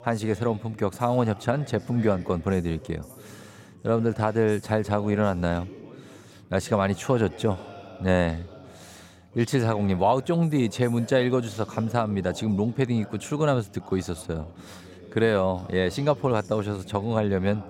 한식의 새로운 품격 상원협찬 제품교환권 보내드릴게요. 여러분들 다들 잘 자고 일어났나요? 날씨가 많이 추워졌죠. 네. 1740님. 와우 쫑디 제 문자 읽어주셔서 감사합니다. 지금 롱패딩 입고 출근하면서 듣고 있었어요. 그래요. 예. 싱가포르 갔다 오셔서 적응하려면